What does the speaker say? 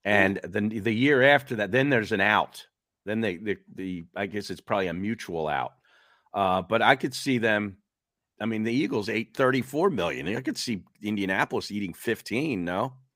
And mm. then the year after that, then there's an out. Then they the I guess it's probably a mutual out. Uh, but I could see them. I mean, the Eagles ate 34 million. I could see Indianapolis eating 15. No,